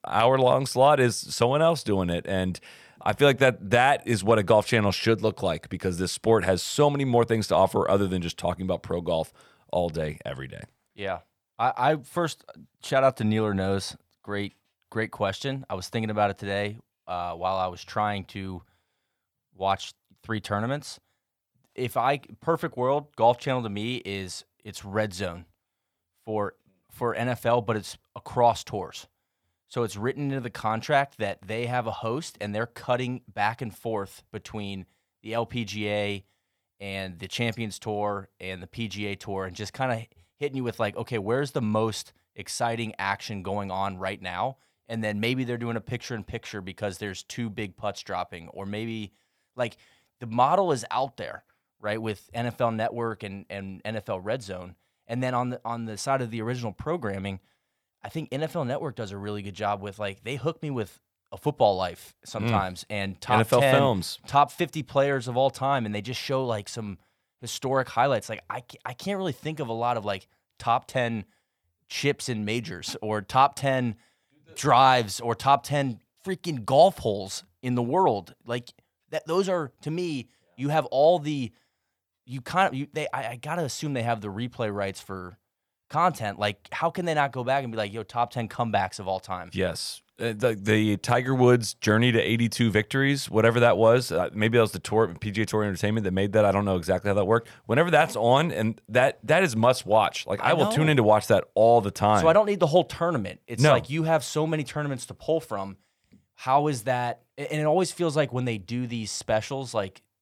hour-long slot is someone else doing it. And I feel like that—that that is what a golf channel should look like because this sport has so many more things to offer other than just talking about pro golf all day every day. Yeah, I, I first shout out to Nealer Nose. Great, great question. I was thinking about it today uh, while I was trying to watch three tournaments. If I perfect world golf channel to me is. It's red zone for, for NFL, but it's across tours. So it's written into the contract that they have a host and they're cutting back and forth between the LPGA and the Champions Tour and the PGA Tour and just kind of hitting you with, like, okay, where's the most exciting action going on right now? And then maybe they're doing a picture in picture because there's two big putts dropping, or maybe like the model is out there. Right with NFL Network and, and NFL Red Zone, and then on the on the side of the original programming, I think NFL Network does a really good job with like they hook me with a football life sometimes mm. and top NFL 10, films. top fifty players of all time, and they just show like some historic highlights. Like I I can't really think of a lot of like top ten chips and majors or top ten drives or top ten freaking golf holes in the world. Like that those are to me you have all the You kind of they. I I gotta assume they have the replay rights for content. Like, how can they not go back and be like, "Yo, top ten comebacks of all time." Yes, the the Tiger Woods journey to eighty-two victories, whatever that was. uh, Maybe that was the tour, PGA Tour, entertainment that made that. I don't know exactly how that worked. Whenever that's on, and that that is must watch. Like, I I will tune in to watch that all the time. So I don't need the whole tournament. It's like you have so many tournaments to pull from. How is that? And it always feels like when they do these specials, like